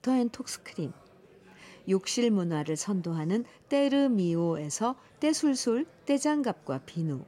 앤 톡스크림. 욕실 문화를 선도하는 때르미오에서 때술술, 때장갑과 비누.